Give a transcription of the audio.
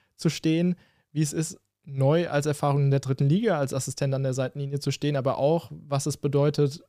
zu stehen. Wie es ist, neu als Erfahrung in der dritten Liga, als Assistent an der Seitenlinie zu stehen. Aber auch, was es bedeutet,